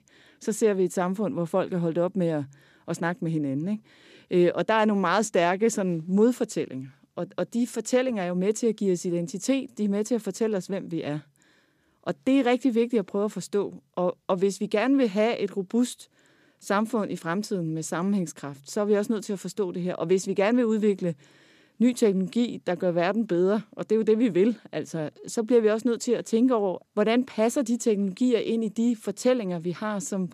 så ser vi et samfund, hvor folk er holdt op med at, at snakke med hinanden, ikke? Og der er nogle meget stærke sådan, modfortællinger. Og, og de fortællinger er jo med til at give os identitet, de er med til at fortælle os, hvem vi er. Og det er rigtig vigtigt at prøve at forstå. Og, og hvis vi gerne vil have et robust samfund i fremtiden med sammenhængskraft, så er vi også nødt til at forstå det her. Og hvis vi gerne vil udvikle ny teknologi, der gør verden bedre, og det er jo det, vi vil. Altså, så bliver vi også nødt til at tænke over, hvordan passer de teknologier ind i de fortællinger, vi har, som